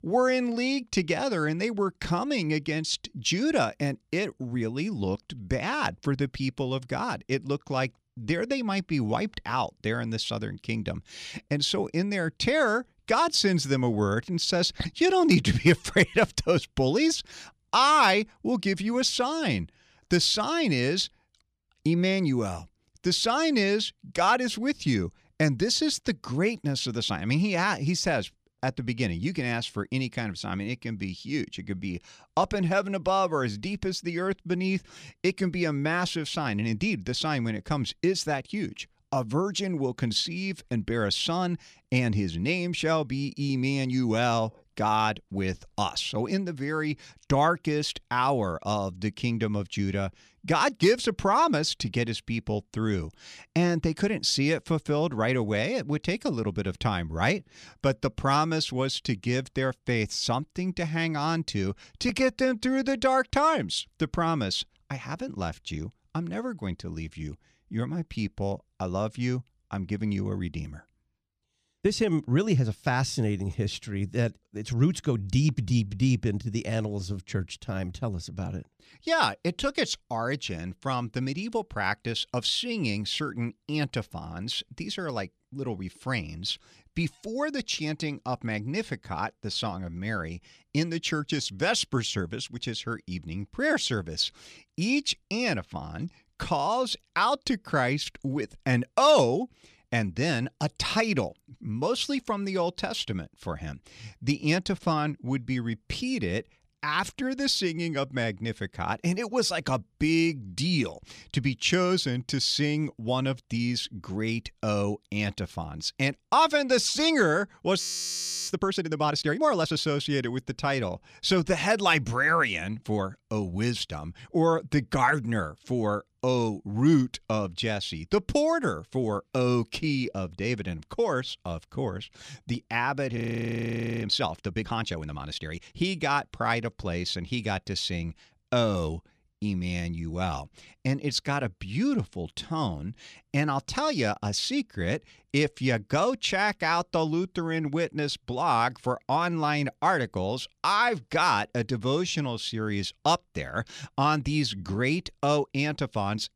were in league together and they were coming against Judah. And it really looked bad for the people of God. It looked like there they might be wiped out there in the southern kingdom. And so, in their terror, God sends them a word and says, You don't need to be afraid of those bullies. I will give you a sign. The sign is Emmanuel, the sign is God is with you and this is the greatness of the sign. I mean, he he says at the beginning, you can ask for any kind of sign. I mean, it can be huge. It could be up in heaven above or as deep as the earth beneath. It can be a massive sign. And indeed, the sign when it comes is that huge. A virgin will conceive and bear a son and his name shall be Emmanuel. God with us. So, in the very darkest hour of the kingdom of Judah, God gives a promise to get his people through. And they couldn't see it fulfilled right away. It would take a little bit of time, right? But the promise was to give their faith something to hang on to to get them through the dark times. The promise I haven't left you. I'm never going to leave you. You're my people. I love you. I'm giving you a redeemer. This hymn really has a fascinating history that its roots go deep, deep, deep into the annals of church time. Tell us about it. Yeah, it took its origin from the medieval practice of singing certain antiphons. These are like little refrains before the chanting of Magnificat, the Song of Mary, in the church's Vesper service, which is her evening prayer service. Each antiphon calls out to Christ with an O and then a title mostly from the old testament for him the antiphon would be repeated after the singing of magnificat and it was like a big deal to be chosen to sing one of these great o antiphons and often the singer was the person in the monastery more or less associated with the title so the head librarian for o wisdom or the gardener for o root of jesse the porter for o key of david and of course of course the abbot himself the big honcho in the monastery he got pride of place and he got to sing o emmanuel and it's got a beautiful tone and I'll tell you a secret. If you go check out the Lutheran Witness blog for online articles, I've got a devotional series up there on these great O antiphons,